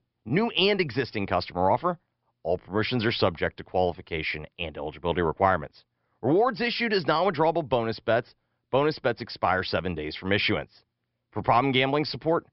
new and existing customer offer all permissions are subject to qualification and eligibility requirements rewards issued as is non-withdrawable bonus bets bonus bets expire 7 days from issuance for problem gambling support